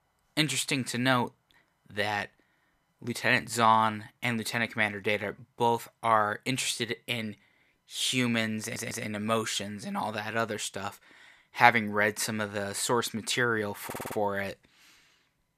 interesting to note that Lieutenant Zahn and Lieutenant Commander Data both are interested in humans and emotions and all that other stuff, having read some of the source material for it,